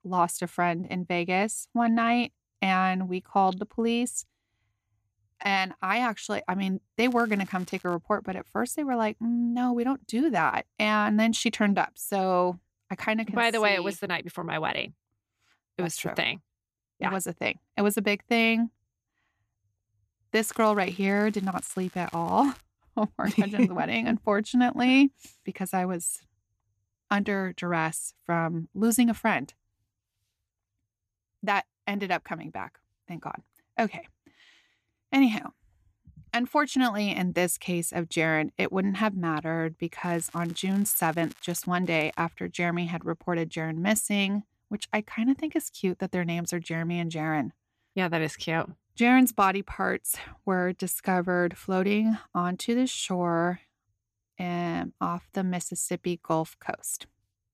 lost a friend in Vegas one night and we called the police. And I actually, I mean, they were going to come take a report, but at first they were like, no, we don't do that. And then she turned up. So I kind of can. By the see. way, it was the night before my wedding. It That's was true. a thing. Yeah. It was a thing. It was a big thing. This girl right here did not sleep at all during the wedding, unfortunately, because I was. Under duress from losing a friend. That ended up coming back. Thank God. Okay. Anyhow, unfortunately, in this case of Jaren, it wouldn't have mattered because on June 7th, just one day after Jeremy had reported Jaren missing, which I kind of think is cute that their names are Jeremy and Jaren. Yeah, that is cute. Jaren's body parts were discovered floating onto the shore. And off the Mississippi Gulf Coast.